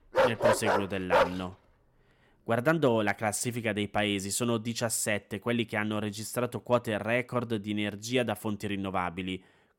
nel proseguo dell'anno. Guardando la classifica dei paesi, sono 17 quelli che hanno registrato quote record di energia da fonti rinnovabili,